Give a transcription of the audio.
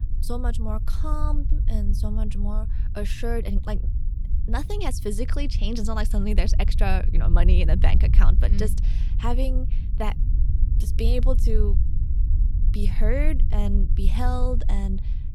so much more calm and so much more assured and like nothing has physically changed it's not like suddenly there's extra you know money in a bank account but mm-hmm. just having that just being able to be heard and be held and